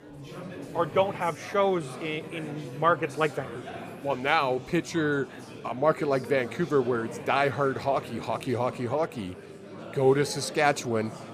or don't have shows in, in markets like Vancouver. Well, now picture a market like Vancouver where it's die hard hockey, hockey, hockey, hockey. Go to Saskatchewan, yes,